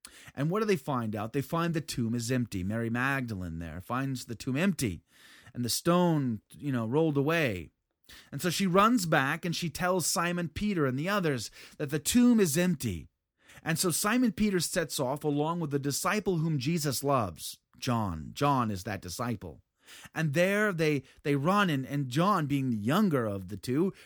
And what do they find out? They find the tomb is empty. Mary Magdalene there finds the tomb empty and the stone, you know, rolled away. And so she runs back and she tells Simon Peter and the others that the tomb is empty. And so Simon Peter sets off along with the disciple whom Jesus loves, John. John is that disciple and there they they run in and, and john being the younger of the two